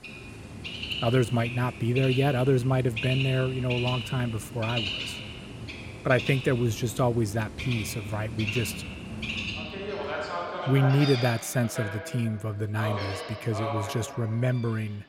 others might not be there yet others might have been there you know a long time before i was but i think there was just always that piece of right we just we needed that sense of the team of the 90s because it was just remembering